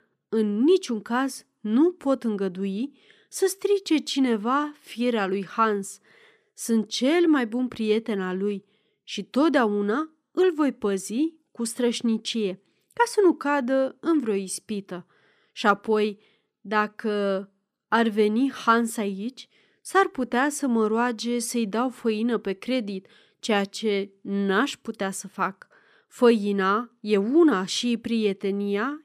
în niciun caz, nu pot îngădui să strice cineva firea lui Hans. Sunt cel mai bun prieten al lui și totdeauna îl voi păzi cu strășnicie ca să nu cadă în vreo ispită. Și apoi, dacă ar veni Hans aici s-ar putea să mă roage să-i dau făină pe credit, ceea ce n-aș putea să fac. Făina e una și prietenia